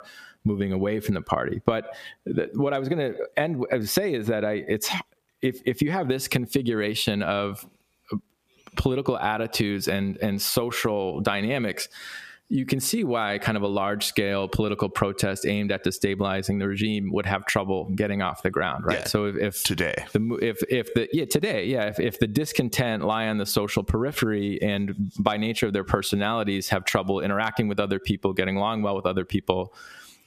moving away from the party but th- what I was gonna end say is that i it's if if you have this configuration of political attitudes and, and social dynamics. You can see why kind of a large scale political protest aimed at destabilizing the regime would have trouble getting off the ground, right? Yeah, so if, if today, the, if if the yeah today, yeah, if, if the discontent lie on the social periphery and by nature of their personalities have trouble interacting with other people, getting along well with other people,